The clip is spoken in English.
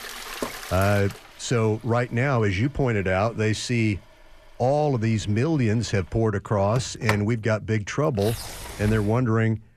Uh, so, right now, as you pointed out, they see all of these millions have poured across and we've got big trouble and they're wondering